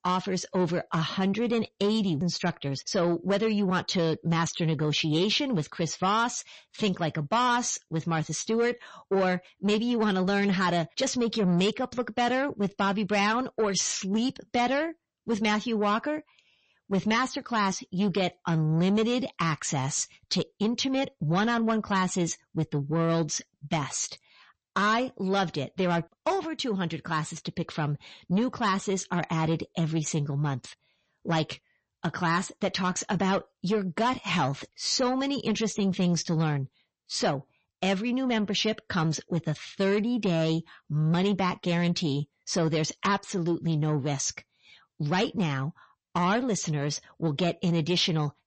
offers over 180 instructors. So, whether you want to master negotiation with Chris Voss, think like a boss with Martha Stewart, or maybe you want to learn how to just make your makeup look better with Bobby Brown or sleep better with Matthew Walker, with Masterclass, you get unlimited access to intimate one on one classes with the world's best i loved it there are over 200 classes to pick from new classes are added every single month like a class that talks about your gut health so many interesting things to learn so every new membership comes with a 30-day money-back guarantee so there's absolutely no risk right now our listeners will get an additional